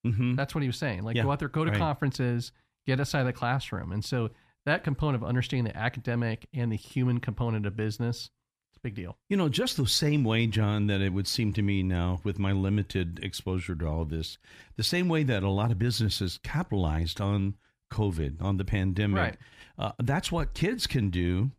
Mm-hmm. that's what he was saying like yeah, go out there go to right. conferences get outside of the classroom and so that component of understanding the academic and the human component of business it's a big deal you know just the same way john that it would seem to me now with my limited exposure to all of this the same way that a lot of businesses capitalized on COVID, on the pandemic. Right. Uh, that's what kids can do